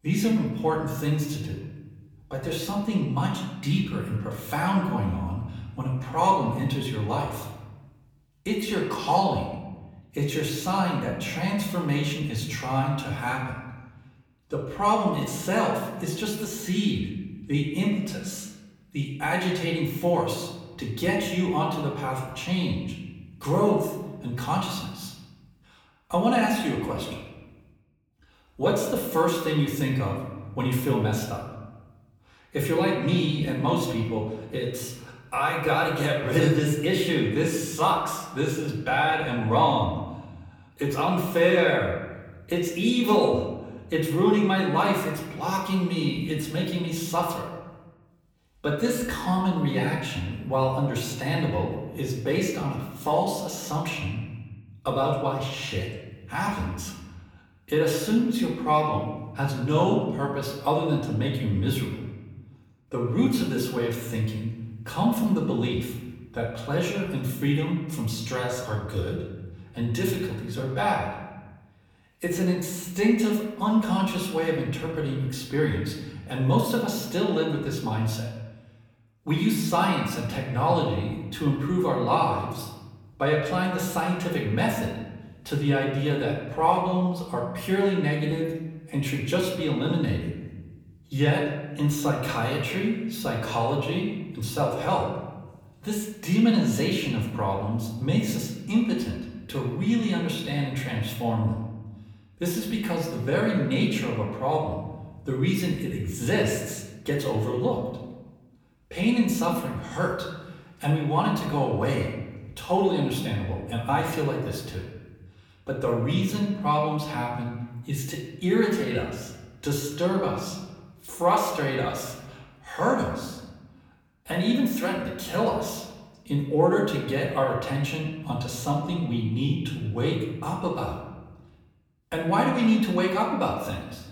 These are important things to do, but there's something much deeper and profound going on when a problem enters your life. It's your calling, it's your sign that transformation is trying to happen. The problem itself is just the seed, the impetus, the agitating force to get you onto the path of change, growth, and consciousness. I wanna ask you a question. What's the first thing you think of when you feel messed up? If you're like me and most people, it's I gotta get rid of this issue. This sucks. This is bad and wrong. It's unfair. It's evil. It's ruining my life. It's blocking me. It's making me suffer. But this common reaction, while understandable, is based on a false assumption about why shit happens. It assumes your problem has no purpose other than to make you miserable. The roots of this way of thinking come from the belief that pleasure and freedom from stress are good and difficulties are bad. It's an instinctive, unconscious way of interpreting experience, and most of us still live with this mindset. We use science and technology to improve our lives by applying the scientific method. To the idea that problems are purely negative and should just be eliminated. Yet, in psychiatry, psychology, and self help, this demonization of problems makes us impotent to really understand and transform them. This is because the very nature of a problem, the reason it exists, gets overlooked. Pain and suffering hurt, and we want it to go away. Totally understandable. And I feel like this too. But the reason problems happen is to irritate us, disturb us, frustrate us, hurt us, and even threaten to kill us in order to get our attention onto something we need to wake up about. And why do we need to wake up about things?